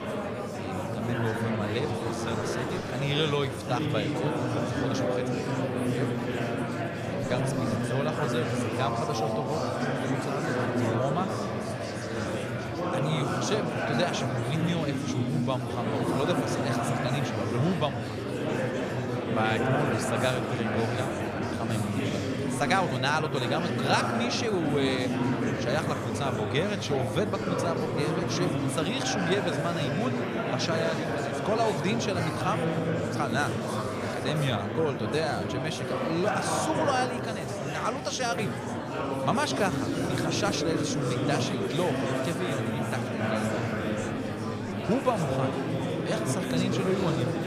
התאמן uh, באופן מלא וחוזר לסגל, כנראה לא יפתח בהרכב, הוא כבר איזה חודש וחצי לא פתח בהרכב. גם ספינת זולה חוזר, וזה גם חדשות טובות עבור הקבוצה הזאת, עבור רומא. אני חושב, אתה יודע, שמוריניו איפשהו, הוא בא מוכן בראש. אני לא יודע איפה, איך השחקנים שלו, אבל הוא בא מוכן. אתמול הוא סגר את טריגוריה, את מתחם האימונים של הקבוצה. סגר אותו, נעל אותו לגמרי. רק מי שהוא שייך לקבוצה הבוגרת, שעובד בקבוצה הבוגרת, שצריך שהוא יהיה בזמן האימון, רשאי היה להיכנס. כל העובדים של המתחם, זה נוסחה, ענק, אקדמיה, הכל, אתה יודע, אנשי משק, לא, אסור לו לא היה להיכנס. נעלו את השערים. ממש ככה, מחשש לאיזשהו מידע שידלוף על הרכבים, על עניינים טקטיים כאלה ואחרים. הוא בא מוכן. איך השחקנים שלו יהיו, אני